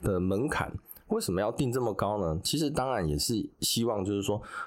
的门槛为什么要定这么高呢？其实当然也是希望，就是说